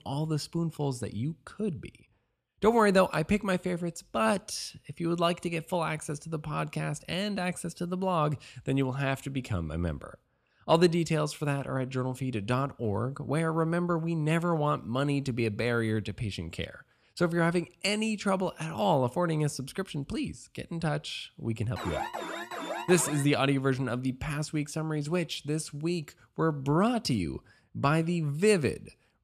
all the spoonfuls that you could be. Don't worry though, I pick my favorites. But if you would like to get full access to the podcast and access to the blog, then you will have to become a member. All the details for that are at journalfeed.org, where remember, we never want money to be a barrier to patient care. So if you're having any trouble at all affording a subscription, please get in touch. We can help you out. This is the audio version of the past week summaries, which this week were brought to you by the vivid